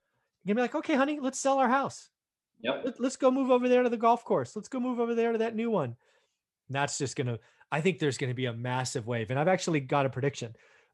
You gonna be like, okay, honey, let's sell our house. Yep. let's go move over there to the golf course. Let's go move over there to that new one. And that's just going to, I think there's going to be a massive wave. And I've actually got a prediction.